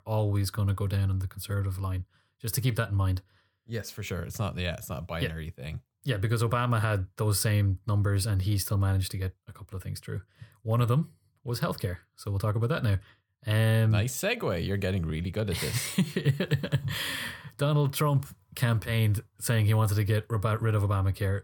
always going to go down on the conservative line. Just to keep that in mind. Yes, for sure. It's not yeah, it's not a binary yeah. thing. Yeah, because Obama had those same numbers and he still managed to get a couple of things through. One of them was healthcare. So we'll talk about that now. Um, nice segue. You're getting really good at this. Donald Trump campaigned saying he wanted to get rid of Obamacare.